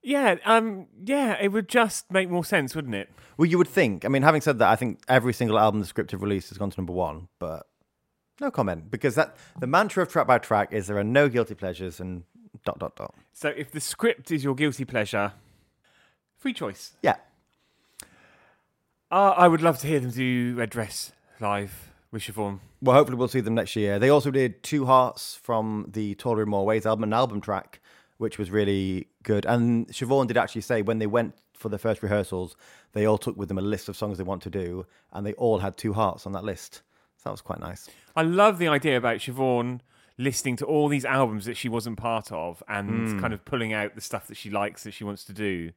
Yeah, um yeah, it would just make more sense, wouldn't it? Well you would think. I mean, having said that, I think every single album the script have released has gone to number one, but no comment. Because that the mantra of track by track is there are no guilty pleasures and dot dot dot. So if the script is your guilty pleasure free choice. Yeah. Uh, I would love to hear them do red dress live Wish your form. Well hopefully we'll see them next year. They also did two hearts from the Tallery More Ways album, an album track. Which was really good. And Siobhan did actually say when they went for the first rehearsals, they all took with them a list of songs they want to do, and they all had two hearts on that list. So that was quite nice. I love the idea about Siobhan listening to all these albums that she wasn't part of and mm. kind of pulling out the stuff that she likes that she wants to do.